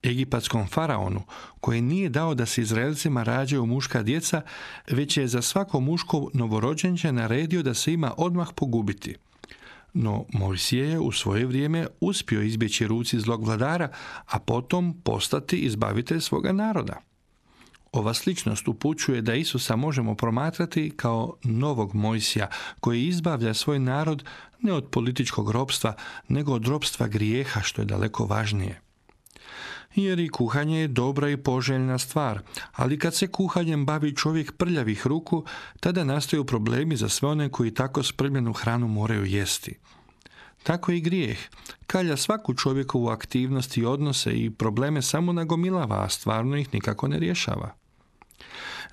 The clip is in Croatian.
egipatskom faraonu koji nije dao da se Izraelcima rađaju muška djeca, već je za svako muško novorođenđe naredio da se ima odmah pogubiti. No Mojsije je u svoje vrijeme uspio izbjeći ruci zlog vladara, a potom postati izbavitelj svoga naroda. Ova sličnost upućuje da Isusa možemo promatrati kao novog Mojsija koji izbavlja svoj narod ne od političkog ropstva, nego od ropstva grijeha što je daleko važnije jer i kuhanje je dobra i poželjna stvar, ali kad se kuhanjem bavi čovjek prljavih ruku, tada nastaju problemi za sve one koji tako spremljenu hranu moraju jesti. Tako je i grijeh. Kalja svaku čovjekovu u aktivnosti odnose i probleme samo nagomilava, a stvarno ih nikako ne rješava.